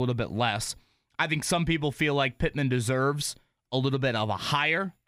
bit less. I think some people feel like Pittman deserves a little bit of a higher